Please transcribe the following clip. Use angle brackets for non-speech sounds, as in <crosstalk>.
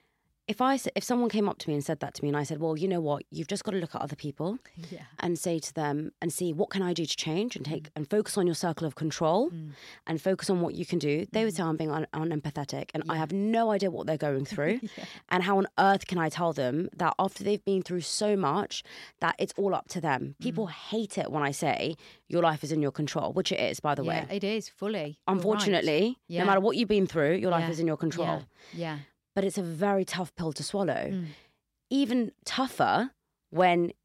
If I if someone came up to me and said that to me, and I said, "Well, you know what? You've just got to look at other people, yeah. and say to them, and see what can I do to change, and take, and focus on your circle of control, mm. and focus on what you can do." They would say, "I'm being un- unempathetic, and yeah. I have no idea what they're going through, <laughs> yeah. and how on earth can I tell them that after they've been through so much that it's all up to them?" Mm. People hate it when I say your life is in your control, which it is, by the yeah, way. It is fully. Unfortunately, right. yeah. no matter what you've been through, your yeah. life is in your control. Yeah. yeah but it's a very tough pill to swallow mm. even tougher when